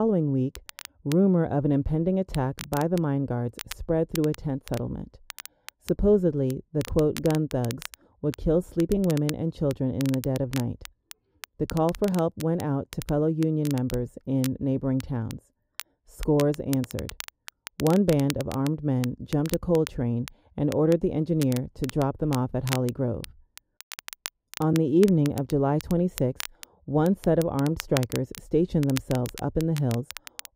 week, rumor of an impending attack by the mine guards spread through a tent settlement. Supposedly, the quote, gun thugs would kill sleeping women and children in the dead of night. The call for help went out to fellow union members in neighboring towns. Scores answered. One band of armed men jumped a coal train and ordered the engineer to drop them off at Holly Grove on the evening of july 26, one set of armed strikers stationed themselves up in the hills,